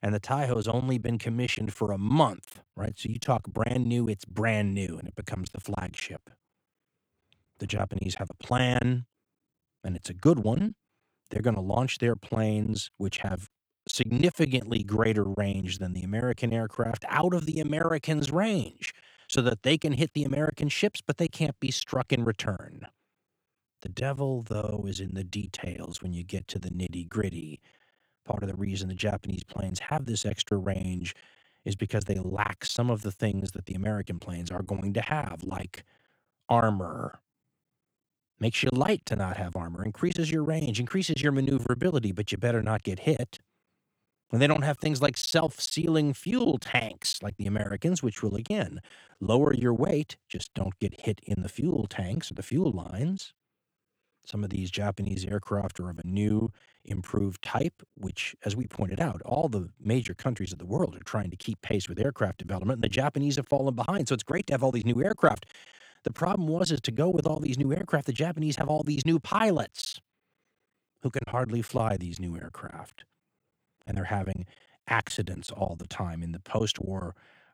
and the Taiho's only been commissioned for a month, right? So you talk brand new, it's brand new, and it becomes the flagship. The Japanese have a plan, and it's a good one. They're going to launch their planes, which have Significantly greater range than the American aircraft out of the Americans' range, so that they can hit the American ships, but they can't be struck in return. The devil, though, is in the details when you get to the nitty gritty. Part of the reason the Japanese planes have this extra range is because they lack some of the things that the American planes are going to have, like armor. Makes you light to not have armor, increases your range, increases your maneuverability, but you better not get hit. And they don't have things like self-sealing fuel tanks, like the Americans, which will again, lower your weight, just don't get hit in the fuel tanks or the fuel lines. Some of these Japanese aircraft are of a new, improved type, which, as we pointed out, all the major countries of the world are trying to keep pace with aircraft development, and the Japanese have fallen behind, so it's great to have all these new aircraft. The problem was is to go with all these new aircraft, the Japanese have all these new pilots who can hardly fly these new aircraft? And they're having accidents all the time. In the post war